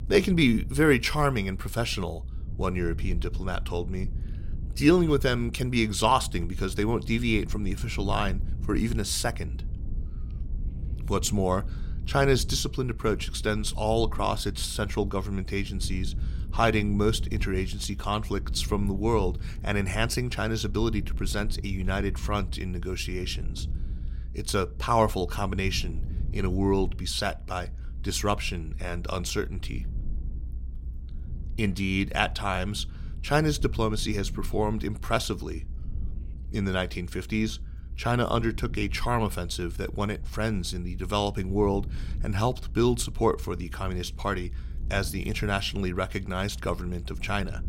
They can be very charming and professional, one European diplomat told me. Dealing with them can be exhausting because they won't deviate from the official line for even a second. What's more, China's disciplined approach extends all across its central government agencies, hiding most interagency conflicts from the world and enhancing China's ability to present a united front in negotiations. It's a powerful combination in a world beset by disruption and uncertainty. Indeed, at times, China's diplomacy has performed impressively. In the 1950s, China undertook a charm offensive that won it friends in the developing world and helped build support for the Communist Party as the internationally recognized government of China.